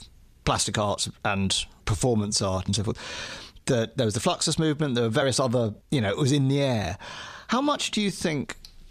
plastic arts and performance art and so forth that there was the fluxus movement, there were various other you know it was in the air. How much do you think?